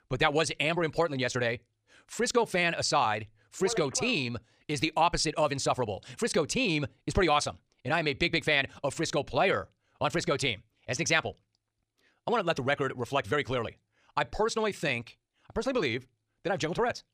but that was Amber in Portland yesterday. Frisco fan aside, Frisco like team. Is the opposite of insufferable. Frisco team is pretty awesome. And I am a big, big fan of Frisco player on Frisco team. As an example, I want to let the record reflect very clearly. I personally think, I personally believe that I have Jungle Tourette's.